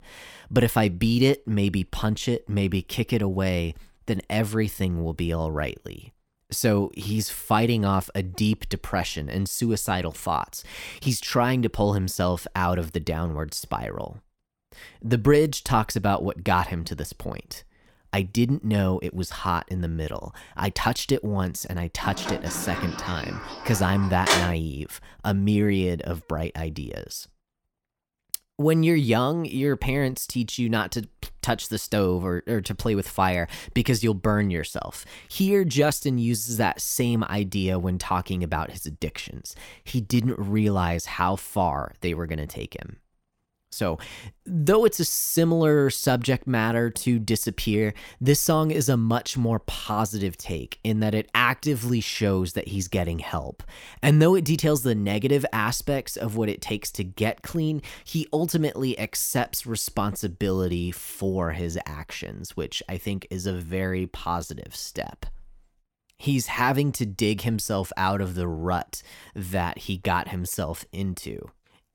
But if I beat it, maybe punch it, maybe kick it away, then everything will be all rightly. So he's fighting off a deep depression and suicidal thoughts. He's trying to pull himself out of the downward spiral. The bridge talks about what got him to this point. I didn't know it was hot in the middle. I touched it once and I touched it a second time, because I'm that naive. A myriad of bright ideas. When you're young, your parents teach you not to touch the stove or, or to play with fire because you'll burn yourself. Here, Justin uses that same idea when talking about his addictions. He didn't realize how far they were going to take him. So, though it's a similar subject matter to Disappear, this song is a much more positive take in that it actively shows that he's getting help. And though it details the negative aspects of what it takes to get clean, he ultimately accepts responsibility for his actions, which I think is a very positive step. He's having to dig himself out of the rut that he got himself into.